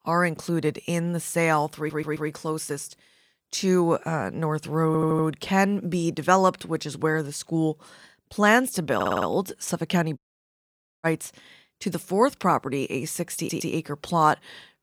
are included in the sale three closest to uh, north road can be developed which is where the school plans to build suffolk county rights to the fourth property a 60 acre plot